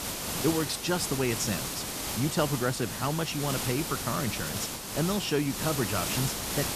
It works just the way it sounds. You tell Progressive how much you want to pay for car insurance, and they'll show you coverage options that